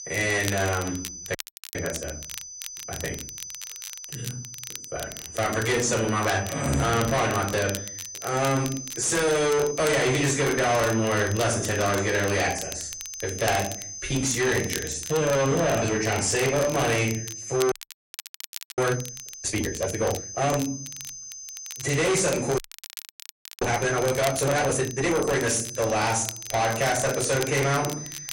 and um, I think that's it. I think. Yeah. Fact, if I'm forgetting someone, my bad. Um, probably not though. Um, so, oh, yeah, you can just give a dollar or more, less than ten dollars, to get early access if that piques your interest. Hell yeah, because we're trying to save up money for speakers. That's the goal. Um, today something cool happened. I woke up. So, what happened was, the, the day we're recording this, the last podcast episode came out,